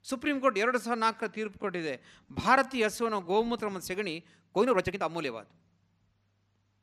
supreme court ಎರಡು ಸಾವಿರದ ನಾಲ್ಕರ ತೀರ್ಪು ಕೊಟ್ಟಿದೆ ಭಾರತೀಯ ಹಸುವನ ಗೋಮೂತ್ರವನ್ನು ಸೆಗಣಿ ಕೊಯ್ನೂರು ರಜಕ್ಕಿಂತ ಅಮೂಲ್ಯವಾದ